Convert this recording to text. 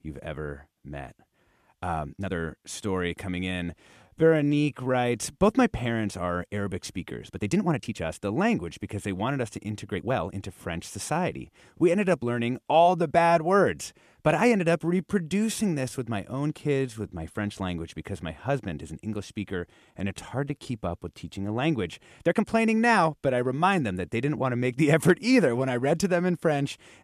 you've ever met. Um, another story coming in. Veronique writes Both my parents are Arabic speakers, but they didn't want to teach us the language because they wanted us to integrate well into French society. We ended up learning all the bad words. But I ended up reproducing this with my own kids with my French language because my husband is an English speaker and it's hard to keep up with teaching a language. They're complaining now, but I remind them that they didn't want to make the effort either when I read to them in French